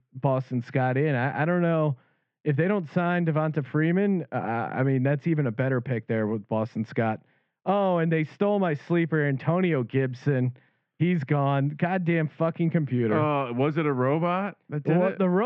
Boston Scott in. I, I don't know if they don't sign Devonta Freeman, uh, I mean, that's even a better pick there with Boston Scott. Oh, and they stole my sleeper Antonio Gibson. He's gone, goddamn fucking computer oh uh, was it a robot the well, robot's the